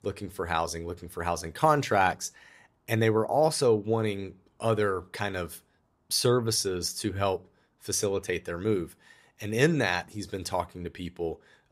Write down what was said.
looking for housing, looking for housing contracts. And they were also wanting other kind of services to help facilitate their move and in that he's been talking to people